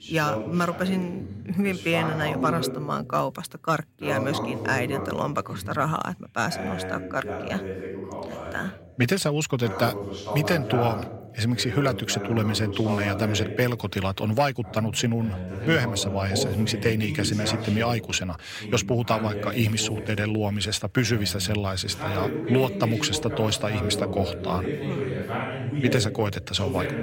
ja mä rupesin hyvin pienenä jo varastamaan kaupasta karkkia ja myöskin äidiltä lompakosta rahaa, että mä pääsen ostaa karkkia. Että... Miten sä uskot, että miten tuo esimerkiksi hylätyksen tulemisen tunne ja tämmöiset pelkotilat on vaikuttanut sinun myöhemmässä vaiheessa, esimerkiksi teini-ikäisenä ja sitten aikuisena? Jos puhutaan vaikka ihmissuhteiden luomisesta, pysyvistä sellaisista ja luottamuksesta toista ihmistä kohtaan. Mm. Miten sä koet, että se on